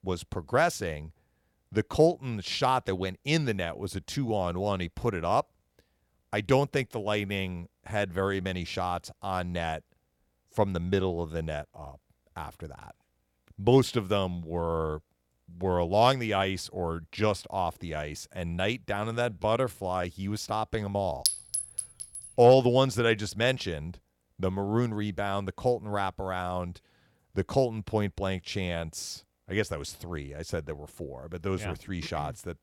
was progressing, the Colton shot that went in the net was a two on one. He put it up. I don't think the Lightning had very many shots on net from the middle of the net up after that. Most of them were were along the ice or just off the ice, and night down in that butterfly, he was stopping them all. All the ones that I just mentioned: the maroon rebound, the Colton wraparound, the Colton point blank chance. I guess that was three. I said there were four, but those yeah. were three shots that